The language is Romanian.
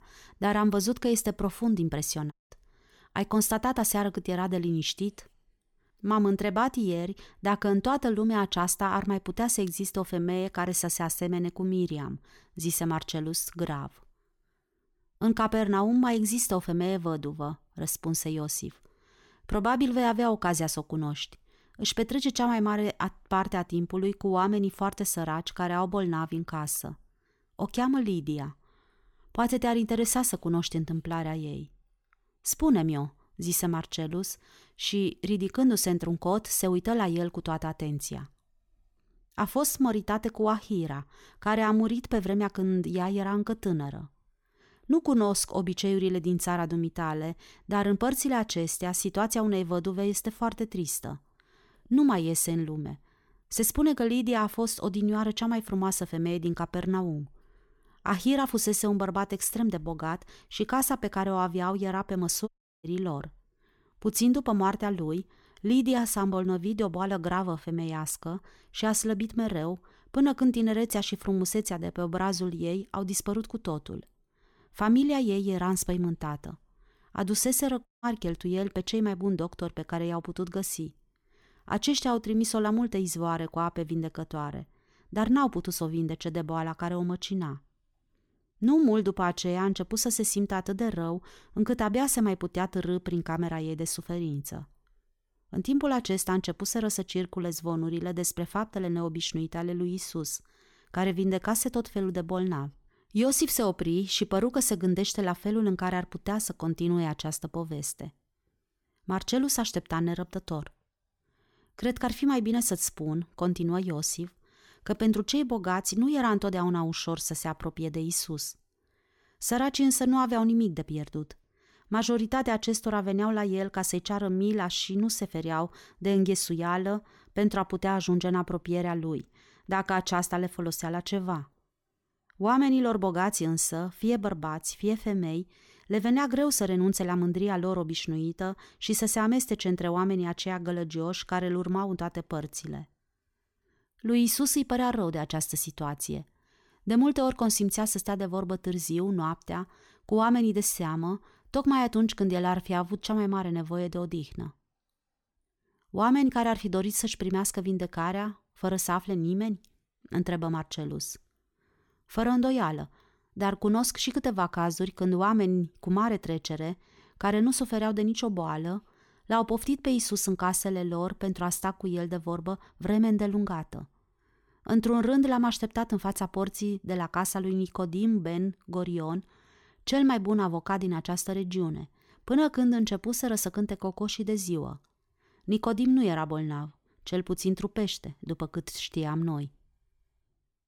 dar am văzut că este profund impresionat. Ai constatat aseară cât era de liniștit? M-am întrebat ieri dacă în toată lumea aceasta ar mai putea să existe o femeie care să se asemene cu Miriam, zise Marcelus grav. În Capernaum mai există o femeie văduvă, răspunse Iosif. Probabil vei avea ocazia să o cunoști. Își petrece cea mai mare a parte a timpului cu oamenii foarte săraci care au bolnavi în casă. O cheamă Lydia. Poate te-ar interesa să cunoști întâmplarea ei. Spune-mi-o, zise Marcelus, și, ridicându-se într-un cot, se uită la el cu toată atenția. A fost maritată cu Ahira, care a murit pe vremea când ea era încă tânără. Nu cunosc obiceiurile din țara dumitale, dar în părțile acestea, situația unei văduve este foarte tristă nu mai iese în lume. Se spune că Lydia a fost o odinioară cea mai frumoasă femeie din Capernaum. Ahira fusese un bărbat extrem de bogat și casa pe care o aveau era pe măsura averii lor. Puțin după moartea lui, Lydia s-a îmbolnăvit de o boală gravă femeiască și a slăbit mereu, până când tinerețea și frumusețea de pe obrazul ei au dispărut cu totul. Familia ei era înspăimântată. Aduseseră cu mari pe cei mai buni doctori pe care i-au putut găsi. Aceștia au trimis-o la multe izvoare cu ape vindecătoare, dar n-au putut să o vindece de boala care o măcina. Nu mult după aceea a început să se simtă atât de rău, încât abia se mai putea târâ prin camera ei de suferință. În timpul acesta a început să răsă circule zvonurile despre faptele neobișnuite ale lui Isus, care vindecase tot felul de bolnav. Iosif se opri și păru că se gândește la felul în care ar putea să continue această poveste. Marcelus aștepta nerăbdător. Cred că ar fi mai bine să-ți spun, continuă Iosif, că pentru cei bogați nu era întotdeauna ușor să se apropie de Isus. Săracii însă nu aveau nimic de pierdut. Majoritatea acestora veneau la el ca să-i ceară mila și nu se fereau de înghesuială pentru a putea ajunge în apropierea lui, dacă aceasta le folosea la ceva. Oamenilor bogați, însă, fie bărbați, fie femei, le venea greu să renunțe la mândria lor obișnuită și să se amestece între oamenii aceia gălăgioși care îl urmau în toate părțile. Lui Isus îi părea rău de această situație. De multe ori consimțea să stea de vorbă târziu, noaptea, cu oamenii de seamă, tocmai atunci când el ar fi avut cea mai mare nevoie de odihnă. Oameni care ar fi dorit să-și primească vindecarea, fără să afle nimeni? întrebă Marcelus fără îndoială, dar cunosc și câteva cazuri când oameni cu mare trecere, care nu sufereau de nicio boală, l-au poftit pe Isus în casele lor pentru a sta cu el de vorbă vreme îndelungată. Într-un rând l-am așteptat în fața porții de la casa lui Nicodim Ben Gorion, cel mai bun avocat din această regiune, până când început să răsăcânte cocoșii de ziua. Nicodim nu era bolnav, cel puțin trupește, după cât știam noi.